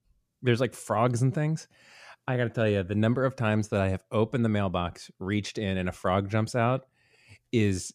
there's like frogs and things. I got to tell you the number of times that I have opened the mailbox, reached in and a frog jumps out is